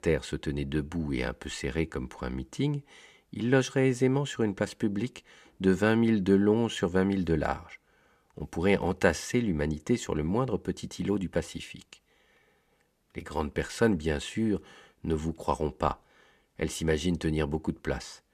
Terre se tenaient debout et un peu serrés comme pour un meeting, ils logeraient aisément sur une place publique de vingt milles de long sur vingt milles de large. On pourrait entasser l'humanité sur le moindre petit îlot du Pacifique. Les grandes personnes, bien sûr, ne vous croiront pas. Elles s'imaginent tenir beaucoup de place.